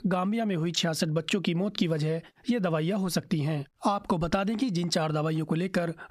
Gambia में हुई छियासठ बच्चों की मौत की वजह ये दवाइयाँ हो सकती हैं आपको बता दें कि जिन चार दवाइयों को लेकर